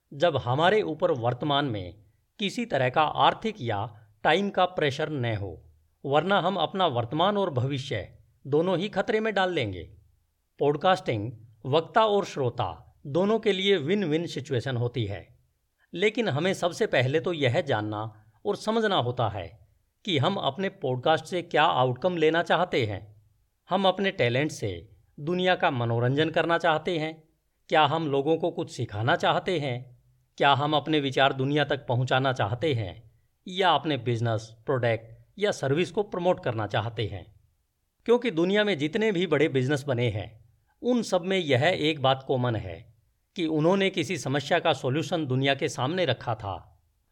जब हमारे ऊपर वर्तमान में किसी तरह का आर्थिक या टाइम का प्रेशर न हो वरना हम अपना वर्तमान और भविष्य दोनों ही खतरे में डाल देंगे पॉडकास्टिंग वक्ता और श्रोता दोनों के लिए विन विन सिचुएशन होती है लेकिन हमें सबसे पहले तो यह जानना और समझना होता है कि हम अपने पॉडकास्ट से क्या आउटकम लेना चाहते हैं हम अपने टैलेंट से दुनिया का मनोरंजन करना चाहते हैं क्या हम लोगों को कुछ सिखाना चाहते हैं क्या हम अपने विचार दुनिया तक पहुंचाना चाहते हैं या अपने बिजनेस प्रोडक्ट या सर्विस को प्रमोट करना चाहते हैं क्योंकि दुनिया में जितने भी बड़े बिजनेस बने हैं उन सब में यह एक बात कॉमन है कि उन्होंने किसी समस्या का सॉल्यूशन दुनिया के सामने रखा था